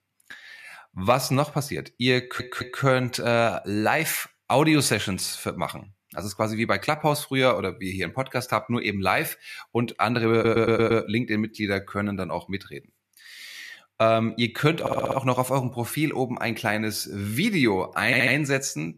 Was noch passiert, ihr könnt Live-Audio-Sessions machen. Das ist quasi wie bei Clubhouse früher oder wie ihr hier einen Podcast habt, nur eben live und andere LinkedIn-Mitglieder können dann auch mitreden. Ihr könnt auch noch auf eurem Profil oben ein kleines Video einsetzen,